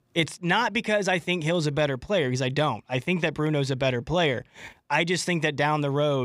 it's not because I think Hill's a better player because I don't. I think that Bruno's a better player. I just think that down the